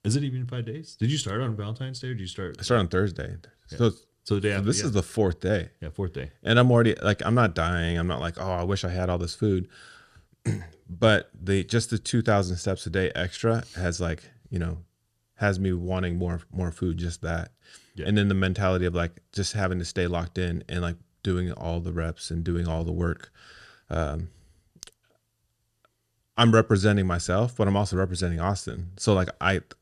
is it even five days? Did you start on Valentine's Day or did you start? I start on Thursday, yeah. so, so the day so This the, is yeah. the fourth day. Yeah, fourth day. And I'm already like I'm not dying. I'm not like oh I wish I had all this food, but the just the two thousand steps a day extra has like you know, has me wanting more more food just that, yeah. and then the mentality of like just having to stay locked in and like doing all the reps and doing all the work. Um, I'm representing myself but I'm also representing Austin. So like I